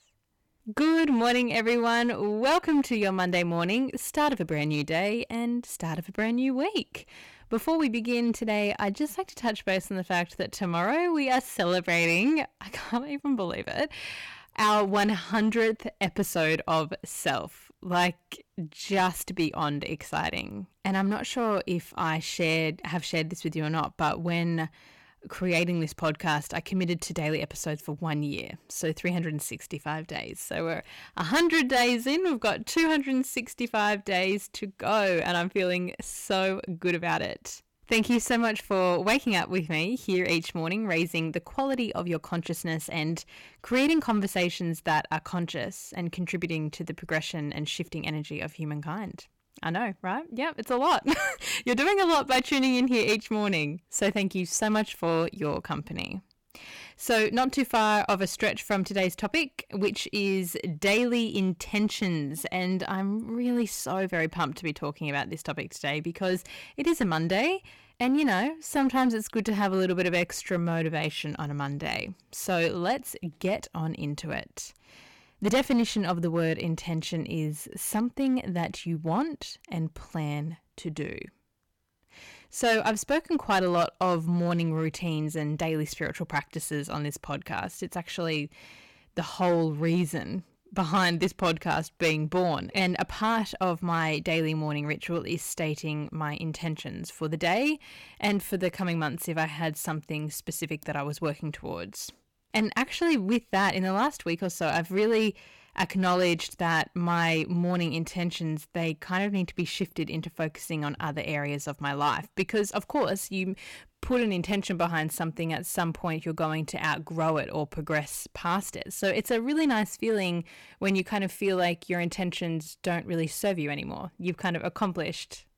good morning everyone welcome to your monday morning start of a brand new day and start of a brand new week before we begin today i'd just like to touch base on the fact that tomorrow we are celebrating i can't even believe it our 100th episode of self like just beyond exciting and i'm not sure if i shared have shared this with you or not but when Creating this podcast, I committed to daily episodes for one year, so 365 days. So we're 100 days in, we've got 265 days to go, and I'm feeling so good about it. Thank you so much for waking up with me here each morning, raising the quality of your consciousness and creating conversations that are conscious and contributing to the progression and shifting energy of humankind. I know, right? Yeah, it's a lot. You're doing a lot by tuning in here each morning. So, thank you so much for your company. So, not too far of a stretch from today's topic, which is daily intentions. And I'm really so very pumped to be talking about this topic today because it is a Monday. And, you know, sometimes it's good to have a little bit of extra motivation on a Monday. So, let's get on into it. The definition of the word intention is something that you want and plan to do. So, I've spoken quite a lot of morning routines and daily spiritual practices on this podcast. It's actually the whole reason behind this podcast being born. And a part of my daily morning ritual is stating my intentions for the day and for the coming months if I had something specific that I was working towards. And actually, with that, in the last week or so, I've really acknowledged that my morning intentions, they kind of need to be shifted into focusing on other areas of my life. Because, of course, you put an intention behind something, at some point, you're going to outgrow it or progress past it. So it's a really nice feeling when you kind of feel like your intentions don't really serve you anymore. You've kind of accomplished